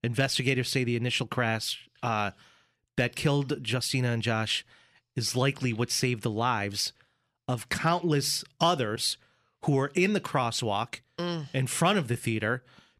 investigators say the initial crash uh, that killed justina and josh is likely what saved the lives of countless others who were in the crosswalk mm. in front of the theater